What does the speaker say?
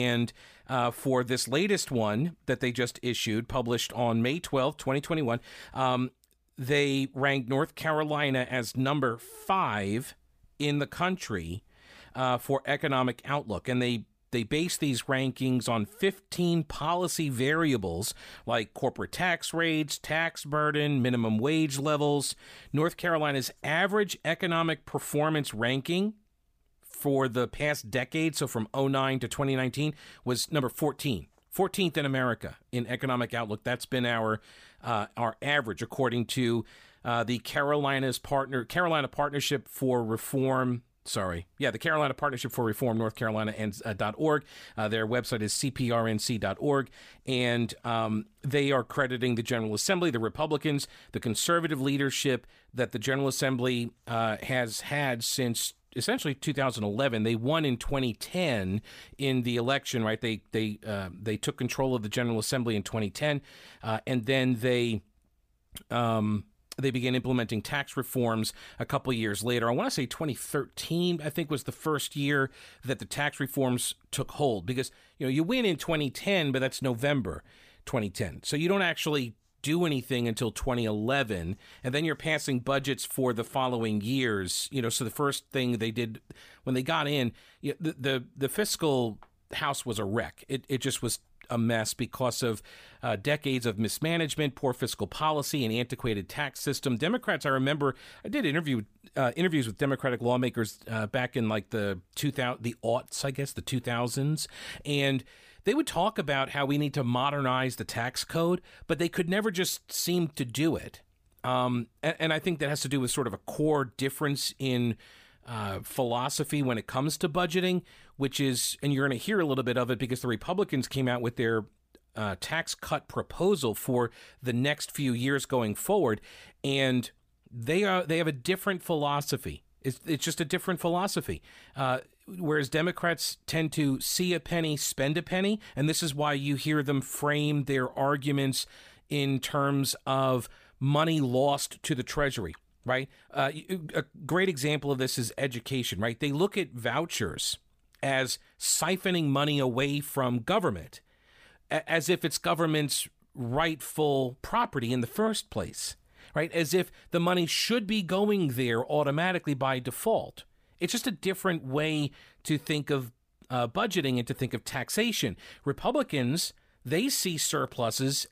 uh, for this latest one that they just issued published on may 12 2021 um, they ranked north carolina as number five in the country uh, for economic outlook and they they base these rankings on 15 policy variables like corporate tax rates, tax burden, minimum wage levels. North Carolina's average economic performance ranking for the past decade, so from 09 2009 to 2019, was number 14, 14th in America in economic outlook. That's been our uh, our average, according to uh, the Carolinas Partner, Carolina Partnership for Reform sorry yeah the carolina partnership for reform north carolina and dot uh, org uh, their website is CPRNC.org. dot org and um, they are crediting the general assembly the republicans the conservative leadership that the general assembly uh, has had since essentially 2011 they won in 2010 in the election right they they uh, they took control of the general assembly in 2010 uh, and then they um, they began implementing tax reforms a couple years later i want to say 2013 i think was the first year that the tax reforms took hold because you know you win in 2010 but that's november 2010 so you don't actually do anything until 2011 and then you're passing budgets for the following years you know so the first thing they did when they got in you know, the, the the fiscal house was a wreck it, it just was a mess because of uh, decades of mismanagement, poor fiscal policy, and antiquated tax system. Democrats, I remember, I did interview, uh, interviews with Democratic lawmakers uh, back in like the two thousand, the aughts, I guess, the two thousands, and they would talk about how we need to modernize the tax code, but they could never just seem to do it. Um, and, and I think that has to do with sort of a core difference in. Uh, philosophy when it comes to budgeting which is and you're going to hear a little bit of it because the republicans came out with their uh, tax cut proposal for the next few years going forward and they are they have a different philosophy it's, it's just a different philosophy uh, whereas democrats tend to see a penny spend a penny and this is why you hear them frame their arguments in terms of money lost to the treasury right uh, a great example of this is education right they look at vouchers as siphoning money away from government a- as if it's government's rightful property in the first place right as if the money should be going there automatically by default it's just a different way to think of uh, budgeting and to think of taxation republicans they see surpluses